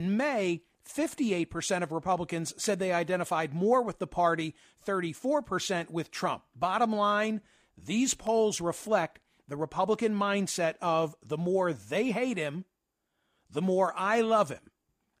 May, 58% of Republicans said they identified more with the party, 34% with Trump. Bottom line, these polls reflect the Republican mindset of the more they hate him, the more I love him.